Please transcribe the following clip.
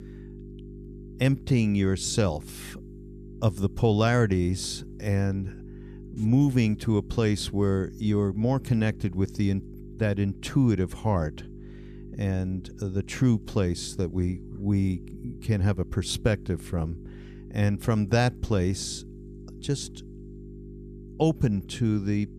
emptying yourself. Of the polarities and moving to a place where you're more connected with the in, that intuitive heart and the true place that we, we can have a perspective from. And from that place, just open to the